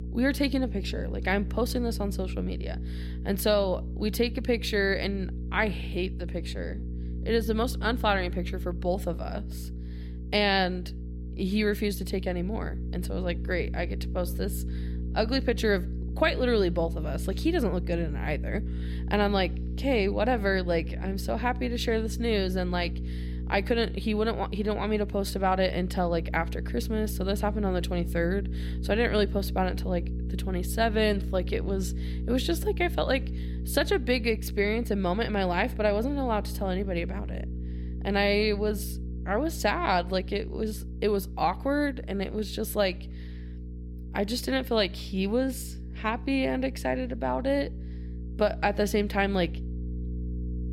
"We are taking a picture, like I'm posting this on social media, and so we take a picture, and I hate the picture. it is the most unflattering picture for both of us, and he refused to take any more, and so I was like, "Great, I get to post this." Ugly picture of quite literally both of us. Like, he doesn't look good in it either. And I'm like, okay, whatever. Like, I'm so happy to share this news. And like, I couldn't, he wouldn't want, he didn't want me to post about it until like after Christmas. So this happened on the 23rd. So I didn't really post about it until like the 27th. Like, it was, it was just like, I felt like such a big experience and moment in my life, but I wasn't allowed to tell anybody about it. And I was, I was sad. Like, it was, it was awkward and it was just like, I just didn't feel like he was happy and excited about it, but at the same time like